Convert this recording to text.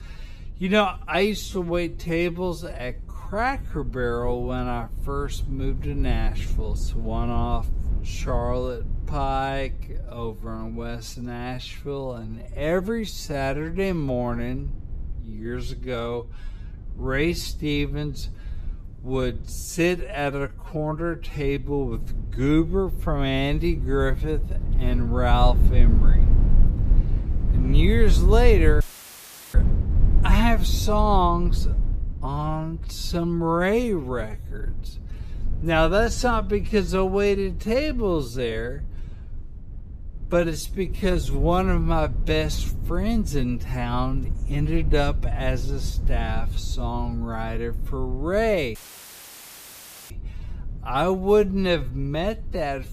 You know, I used to wait tables at Cracker Barrel when I first moved to Nashville. It's one off Charlotte Pike over in West Nashville, and every Saturday morning years ago, Ray Stevens would sit at a corner table with Goober from Andy Griffith and Ralph Emery. And years later, I have songs on some Ray records. Now that's not because I waited tables there. But it's because one of my best friends in town ended up as a staff songwriter for Ray. I wouldn't have met that